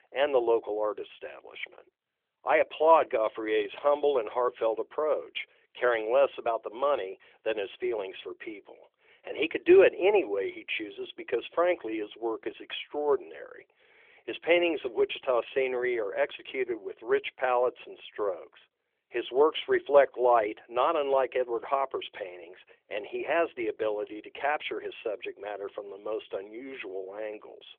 and the local art establishment. I applaud Gauffrier's humble and heartfelt approach, caring less about the money than his feelings for people. And he could do it any way he chooses because, frankly, his work is extraordinary. His paintings of Wichita scenery are executed with rich palettes and strokes his works reflect light not unlike edward hopper's paintings, and he has the ability to capture his subject matter from the most unusual angles.